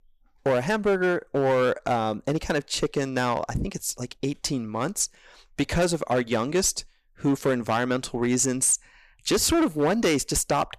or a hamburger or um, any kind of chicken now i think it's like 18 months because of our youngest who, for environmental reasons, just sort of one day just stopped